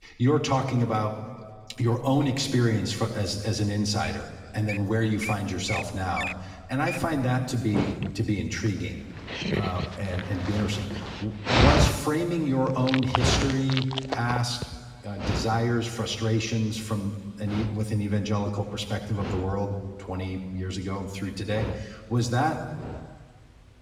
you're talking about your own experience as as an insider. And then where you find yourself now, and I find that to be to be intriguing, um, and and to be interesting. W- was framing your own history, past uh, desires, frustrations from an e- with an evangelical perspective of the world twenty years ago through today, was that?